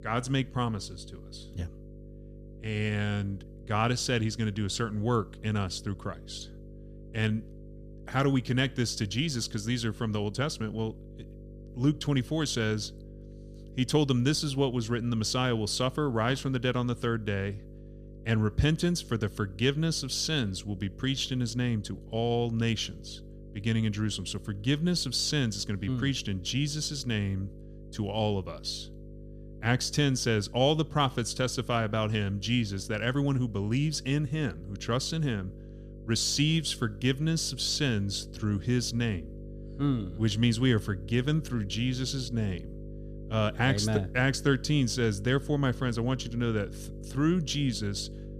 god's make promises to us yeah and god has said he's going to do a certain work in us through christ and how do we connect this to jesus because these are from the old testament well luke 24 says he told them, This is what was written the Messiah will suffer, rise from the dead on the third day, and repentance for the forgiveness of sins will be preached in his name to all nations, beginning in Jerusalem. So, forgiveness of sins is going to be hmm. preached in Jesus' name to all of us. Acts 10 says, All the prophets testify about him, Jesus, that everyone who believes in him, who trusts in him, receives forgiveness of sins through his name, hmm. which means we are forgiven through Jesus' name. Uh, Acts, th- Acts 13 says, Therefore, my friends, I want you to know that th- through Jesus,